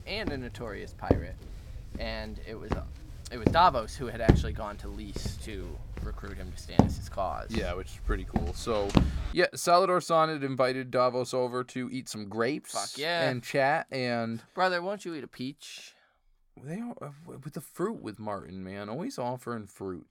and a notorious pirate and it was uh, it was Davos who had actually gone to Lys to recruit him to Stannis' cause yeah which is pretty cool so yeah Son had invited Davos over to eat some grapes Fuck yeah. and chat and Brother won't you eat a peach they uh, with the fruit with Martin man always offering